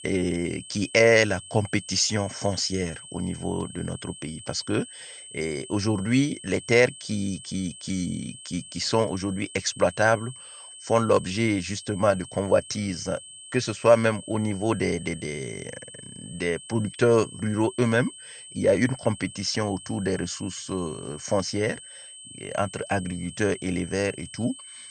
et qui est la compétition foncière au niveau de notre pays. Parce que et aujourd'hui, les terres qui, qui qui qui qui sont aujourd'hui exploitables font l'objet justement de convoitises que ce soit même au niveau des, des, des, des producteurs ruraux eux-mêmes, il y a une compétition autour des ressources foncières entre agriculteurs et les verts et tout.